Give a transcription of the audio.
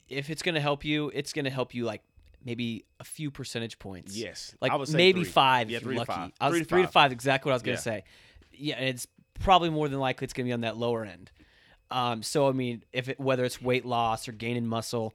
if it's going to help you it's going to help you like maybe a few percentage points yes like I would say maybe three. five yeah, if you're three lucky to five. Was, three, to, three five. to five exactly what i was going to yeah. say yeah it's probably more than likely it's going to be on that lower end Um, so i mean if it whether it's weight loss or gaining muscle